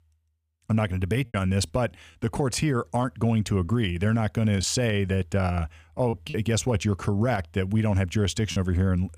I'm not going to debate you on this, but the courts here aren't going to agree. They're not going to say that, uh, oh, guess what? You're correct that we don't have jurisdiction over here and